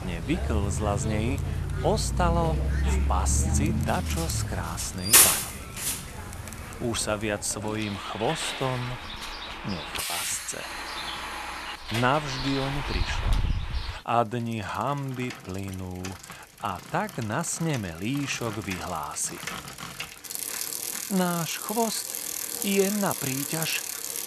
vyklzla z nej, ostalo v pasci dačo z krásnej panej. Už sa viac svojim chvostom nechvastce. Navždy o prišla a dni hamby plynú a tak nasneme líšok vyhlási. Náš chvost je na príťaž